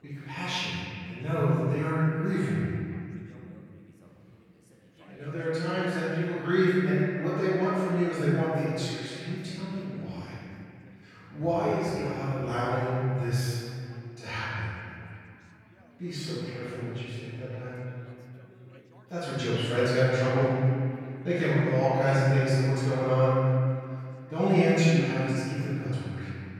Be compassionate and know that they are grieving. And know there are times that people grieve, and what they want from you is they want answers. Can you tell me why? Why is God allowing this to happen? Be so careful what you say at that time. That's where Job's friends got in trouble. They came up with all kinds of things of what's going on. The only answer you have is to give them God's word.